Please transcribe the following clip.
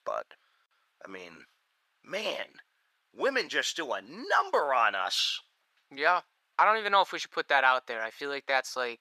But, I mean, man, women just do a number on us. Yeah. I don't even know if we should put that out there. I feel like that's